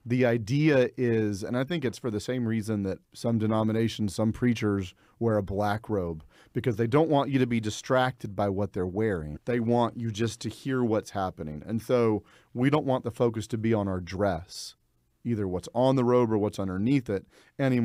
the idea is, and I think it's for the same reason that some denominations, some preachers wear a black robe, because they don't want you to be distracted by what they're wearing. They want you just to hear what's happening. And so we don't want the focus to be on our dress. Either what's on the robe or what's underneath it, any